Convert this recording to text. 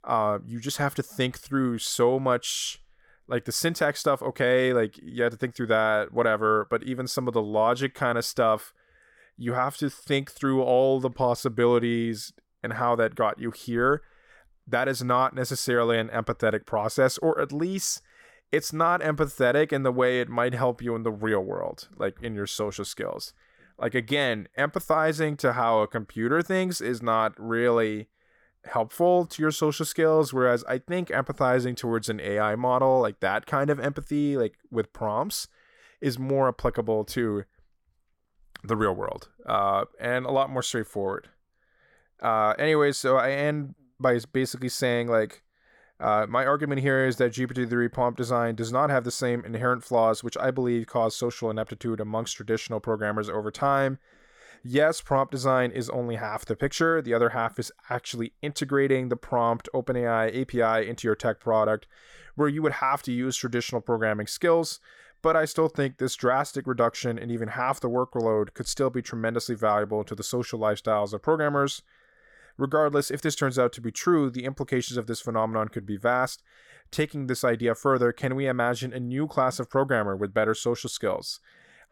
you just have to think through so much like the syntax stuff okay like you have to think through that whatever but even some of the logic kind of stuff you have to think through all the possibilities and how that got you here that is not necessarily an empathetic process or at least it's not empathetic in the way it might help you in the real world, like in your social skills. Like again, empathizing to how a computer thinks is not really helpful to your social skills. Whereas I think empathizing towards an AI model, like that kind of empathy, like with prompts, is more applicable to the real world. Uh and a lot more straightforward. Uh anyway, so I end by basically saying like. Uh, my argument here is that GPT 3 prompt design does not have the same inherent flaws, which I believe cause social ineptitude amongst traditional programmers over time. Yes, prompt design is only half the picture. The other half is actually integrating the prompt OpenAI API into your tech product, where you would have to use traditional programming skills. But I still think this drastic reduction in even half the workload could still be tremendously valuable to the social lifestyles of programmers. Regardless, if this turns out to be true, the implications of this phenomenon could be vast. Taking this idea further, can we imagine a new class of programmer with better social skills?